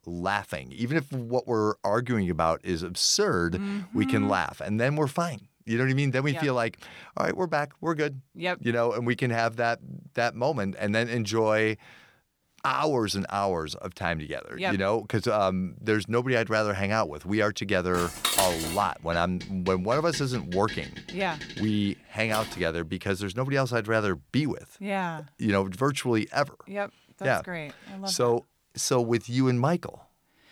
laughing even if what we're arguing about is absurd, mm-hmm. we can laugh and then we're fine you know what i mean then we yep. feel like all right we're back we're good yep you know and we can have that that moment and then enjoy hours and hours of time together yep. you know because um, there's nobody i'd rather hang out with we are together a lot when i'm when one of us isn't working yeah we hang out together because there's nobody else i'd rather be with yeah you know virtually ever yep that's yeah. great i love so that. so with you and michael